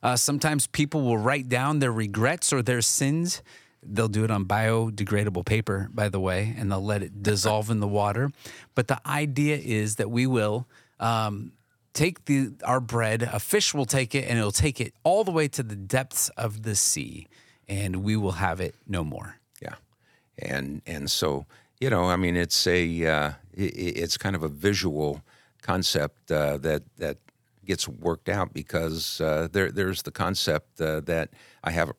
Uh, sometimes people will write down their regrets or their sins they'll do it on biodegradable paper by the way and they'll let it dissolve in the water but the idea is that we will um, take the, our bread a fish will take it and it'll take it all the way to the depths of the sea and we will have it no more yeah and and so you know i mean it's a uh, it's kind of a visual concept uh, that that it's worked out because uh, there, there's the concept uh, that I have a